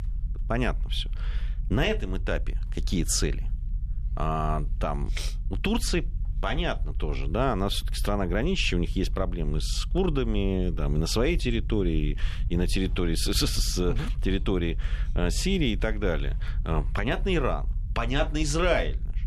Понятно все, на этом этапе какие цели а, там у Турции. Понятно тоже, да. Она нас все-таки страна граничащая, у них есть проблемы с курдами там, да, и на своей территории, и на территории с, с mm-hmm. территории Сирии и так далее. Понятно Иран, понятно Израиль,